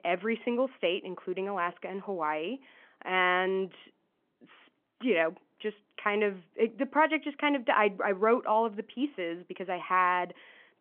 every single state including alaska and hawaii and you know just kind of it, the project just kind of died. I, I wrote all of the pieces because i had